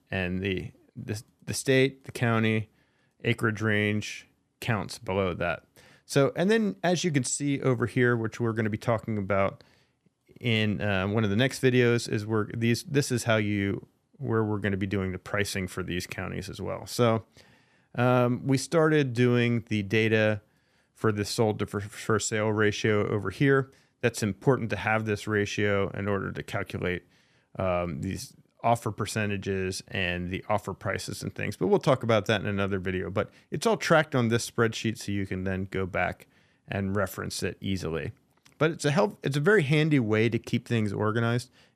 and the, the the state the county acreage range counts below that so and then as you can see over here which we're going to be talking about in uh, one of the next videos is where these this is how you where we're going to be doing the pricing for these counties as well so um, we started doing the data for the sold to for sale ratio over here, that's important to have this ratio in order to calculate um, these offer percentages and the offer prices and things. But we'll talk about that in another video. But it's all tracked on this spreadsheet, so you can then go back and reference it easily. But it's a help. It's a very handy way to keep things organized,